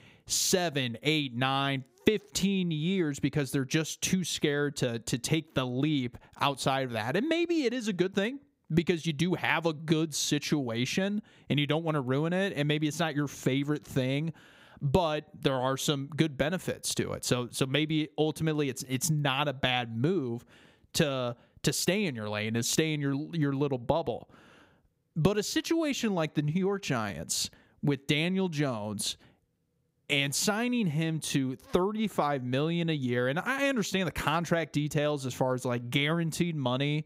seven, eight, nine, 15 years because they're just too scared to to take the leap outside of that. And maybe it is a good thing because you do have a good situation and you don't want to ruin it and maybe it's not your favorite thing, but there are some good benefits to it. So so maybe ultimately it's it's not a bad move to to stay in your lane and stay in your, your little bubble. But a situation like the New York Giants with Daniel Jones, and signing him to 35 million a year and i understand the contract details as far as like guaranteed money